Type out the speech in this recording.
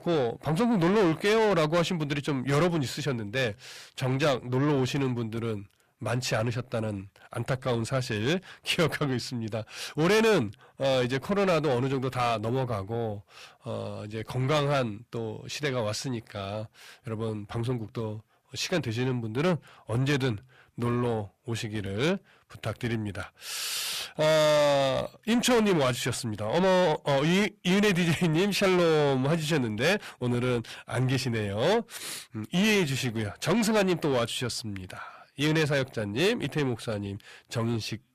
방송국 놀러올게요 라고 하신 분들이 좀 여러분 있으셨는데 정작 놀러오시는 분들은 많지 않으셨다는 안타까운 사실 기억하고 있습니다. 올해는 어 이제 코로나도 어느 정도 다 넘어가고 어 이제 건강한 또 시대가 왔으니까 여러분 방송국도 시간 되시는 분들은 언제든 놀러오시기를 부탁드립니다. 아임초원님와 주셨습니다. 어머, 어, 이, 이은혜 디제 님 샬롬 해 주셨는데 오늘은 안 계시네요. 음, 이해해 주시고요. 정승아 님또와 주셨습니다. 이은혜 사역자님, 이태 희 목사님, 정인식